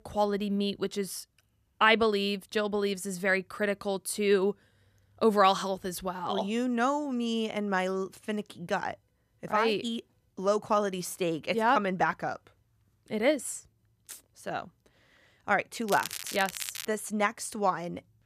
quality meat, which is, I believe, Jill believes is very critical to overall health as well. well you know me and my finicky gut. If right. I eat low quality steak, it's yep. coming back up. It is. So. All right, two left. Yes. This next one,